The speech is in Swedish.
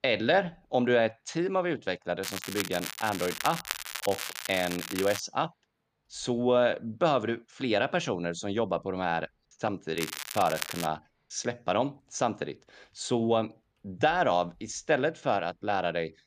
Eller om du är ett team av utvecklare som ska bygga en Android-app och en iOS-app. Så behöver du flera personer som jobbar på de här samtidigt för att kunna släppa dem samtidigt. Så därav istället för att lära dig